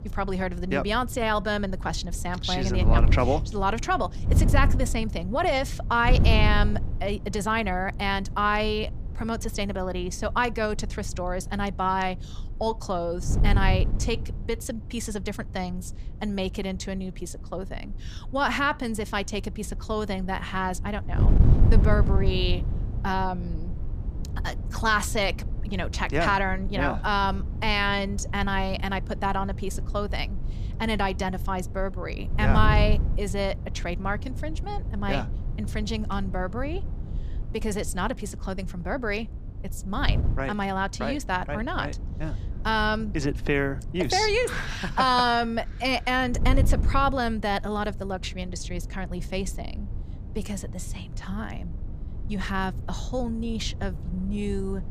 You've probably heard of the new yep. Beyonce album and the question of sampling. She's and in the, a lot you know, of trouble. She's in a lot of trouble. It's exactly the same thing. What if I am a, a designer and I. Promote sustainability. So I go to thrift stores and I buy old clothes and I take bits and pieces of different things and make it into a new piece of clothing. What happens if I take a piece of clothing that has, I don't know, the Burberry um, a classic, you know, check yeah. pattern, you know, yeah. um, and, and, I, and I put that on a piece of clothing and it identifies Burberry? Am yeah. I, is it a trademark infringement? Am yeah. I infringing on Burberry? Because it's not a piece of clothing from Burberry; it's mine. Right. Am I allowed to right. use that right. or not? Right. Yeah. Um, is it fair use? Fair use. um, and and it's a problem that a lot of the luxury industry is currently facing, because at the same time, you have a whole niche of new